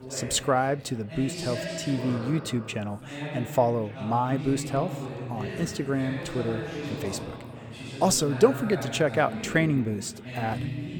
Subscribe to the Boost Health TV YouTube channel and follow my Boost Health on Instagram, Twitter, and Facebook. Also, don't forget to check out Training Boost at